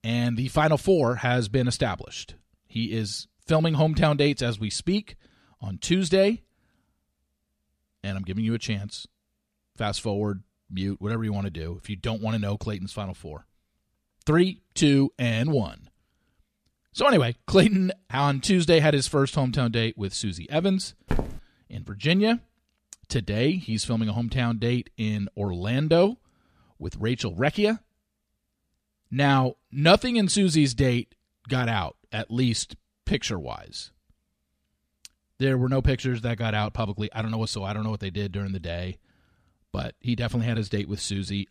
And the final four has been established. He is filming hometown dates as we speak on Tuesday. And I'm giving you a chance. Fast forward, mute, whatever you want to do if you don't want to know Clayton's final four. Three, two, and one. So, anyway, Clayton on Tuesday had his first hometown date with Susie Evans in Virginia. Today, he's filming a hometown date in Orlando with Rachel Reckia. Now, nothing in Susie's date got out, at least picture wise. There were no pictures that got out publicly. I don't know what, so I don't know what they did during the day, but he definitely had his date with Susie.